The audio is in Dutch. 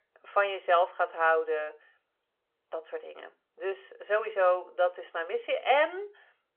van jezelf gaat houden, dat soort dingen. Dus sowieso, dat is mijn missie. En.